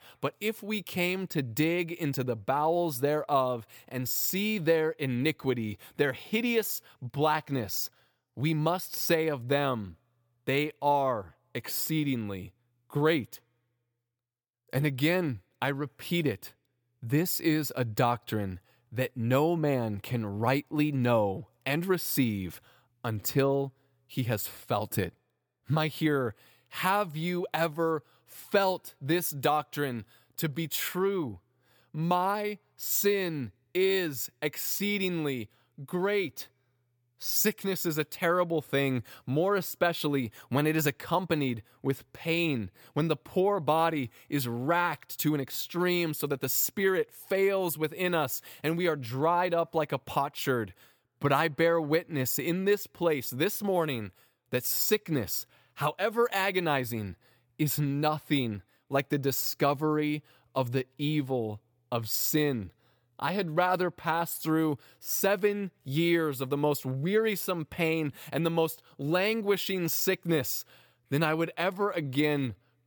but if we came to dig into the bowels thereof and see their iniquity, their hideous blackness, we must say of them, They are exceedingly great. And again, I repeat it this is a doctrine that no man can rightly know. And receive until he has felt it. My hearer, have you ever felt this doctrine to be true? My sin is exceedingly great. Sickness is a terrible thing, more especially when it is accompanied with pain, when the poor body is racked to an extreme so that the spirit fails within us and we are dried up like a potsherd. But I bear witness in this place this morning that sickness, however agonizing, is nothing like the discovery of the evil of sin. I had rather pass through seven years of the most wearisome pain and the most languishing sickness than I would ever again